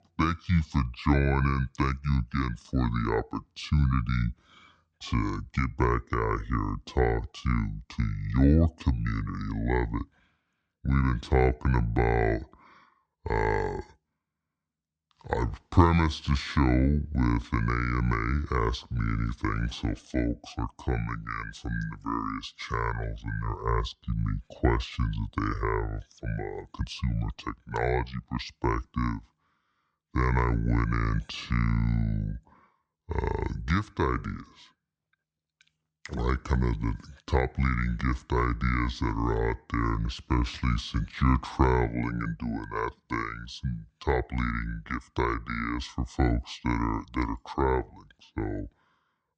thank you for joining. Thank you again for the opportunity to get back out here and talk to, to your community. Love it. We've been talking about... Uh, I've premised a show with an AMA, Ask Me Anything. So folks are coming in from the various channels. And they're asking me questions that they have from a consumer technology perspective. Then I went into... Uh, gift ideas, right? Kind of the top leading gift ideas that are out there, and especially since you're traveling and doing that thing, some top leading gift ideas for folks that are that are traveling. So, uh,